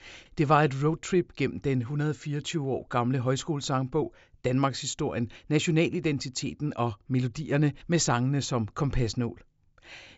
Det var et roadtrip gennem den 124 år gamle højskolesangbog, Danmarks historien, nationalidentiteten og melodierne med sangene som kompasnål.